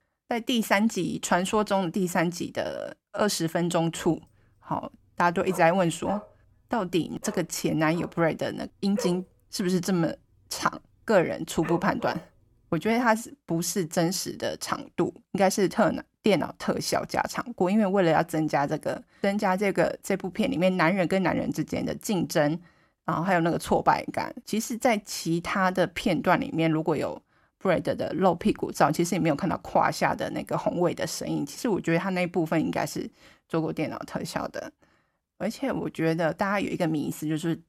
，在第三集传说中的第三集的二十分钟处，好，大家都一直在问说，到底这个前男友 Bray 的那个阴茎是不是这么长？个人初步判断。我觉得他是不是真实的长度，应该是特电脑特效加长过，因为为了要增加这个，增加这个这部片里面男人跟男人之间的竞争，然后还有那个挫败感。其实，在其他的片段里面，如果有布雷德的露屁股照，其实你没有看到胯下的那个宏伟的身影。其实，我觉得他那一部分应该是做过电脑特效的。而且，我觉得大家有一个迷思，就是